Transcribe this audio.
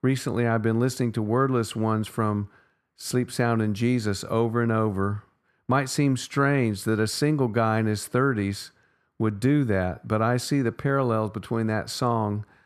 recently i've been listening to wordless ones from sleep sound and jesus over and over it might seem strange that a single guy in his thirties. Would do that, but I see the parallels between that song